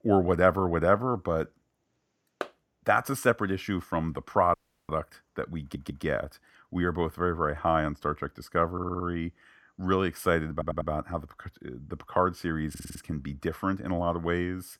or whatever whatever, but that's a separate issue from the product that we get. We are both very, very high on Star Trek Discovery. Really excited about how the Picard, the Picard series can be different in a lot of ways,